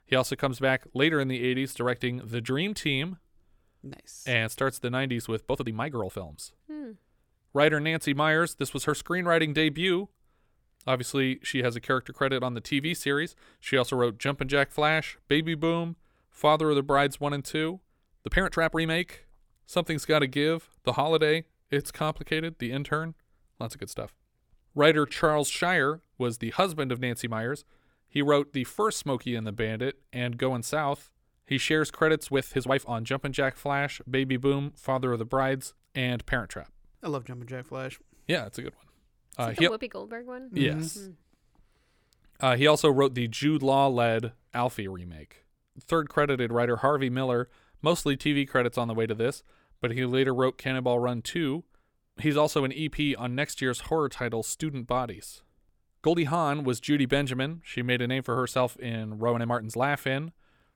He also comes back later in the eighties directing The Dream Team. Nice. And starts the nineties with both of the My Girl films. Hmm. Writer Nancy Myers, this was her screenwriting debut. Obviously, she has a character credit on the TV series. She also wrote Jumpin' Jack Flash, Baby Boom, Father of the Brides 1 and 2, The Parent Trap Remake, Something's Gotta Give, The Holiday, It's Complicated, The Intern. Lots of good stuff. Writer Charles Shire was the husband of Nancy Myers. He wrote The First *Smoky and the Bandit and Goin' South. He shares credits with his wife on Jumpin' Jack Flash, Baby Boom, Father of the Brides, and Parent Trap. I love Jumpin' Jack Flash. Yeah, it's a good one. Uh, will Goldberg one? Yes. Mm-hmm. Uh, he also wrote the Jude Law led Alfie remake. Third credited writer Harvey Miller, mostly TV credits on the way to this, but he later wrote Cannonball Run 2. He's also an EP on next year's horror title, Student Bodies. Goldie Hahn was Judy Benjamin. She made a name for herself in Rowan and Martin's Laugh In.